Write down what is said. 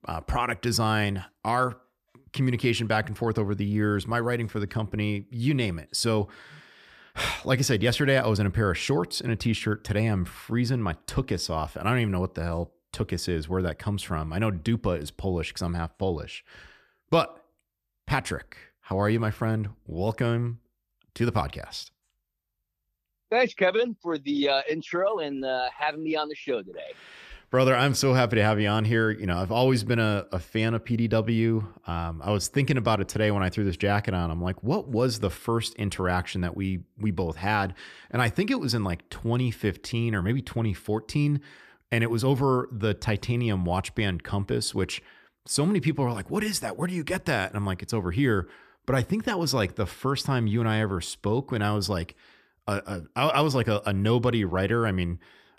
uh, product design, our communication back and forth over the years, my writing for the company, you name it. So, like I said yesterday, I was in a pair of shorts and a t-shirt. Today, I'm freezing my tukis off. and I don't even know what the hell is where that comes from i know dupa is polish because i'm half polish but patrick how are you my friend welcome to the podcast thanks kevin for the uh, intro and uh, having me on the show today brother i'm so happy to have you on here you know i've always been a, a fan of pdw um, i was thinking about it today when i threw this jacket on i'm like what was the first interaction that we we both had and i think it was in like 2015 or maybe 2014 and it was over the titanium watch band compass, which so many people are like, What is that? Where do you get that? And I'm like, It's over here. But I think that was like the first time you and I ever spoke when I was like, a, a, I was like a, a nobody writer. I mean,